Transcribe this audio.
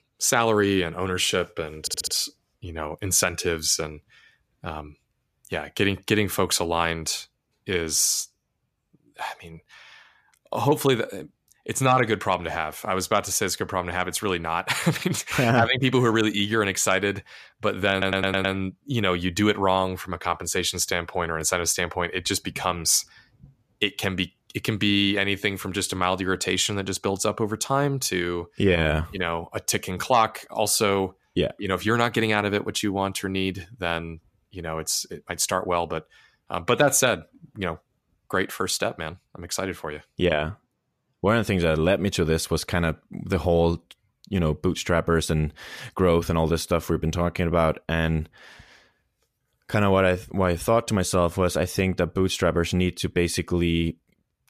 salary and ownership and you know incentives and um, yeah, getting getting folks aligned is I mean, hopefully the, it's not a good problem to have. I was about to say it's a good problem to have. It's really not. I mean having people who are really eager and excited, but then, you know, you do it wrong from a compensation standpoint or an incentive standpoint, it just becomes it can be it can be anything from just a mild irritation that just builds up over time to Yeah, you know, a ticking clock. Also, yeah, you know, if you're not getting out of it what you want or need, then you know, it's, it would start well, but, uh, but that said, you know, great first step, man. I'm excited for you. Yeah. One of the things that led me to this was kind of the whole, you know, bootstrappers and growth and all this stuff we've been talking about. And kind of what I, what I thought to myself was, I think that bootstrappers need to basically